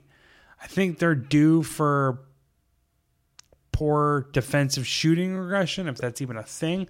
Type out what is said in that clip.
I think they're due for poor defensive shooting regression, if that's even a thing.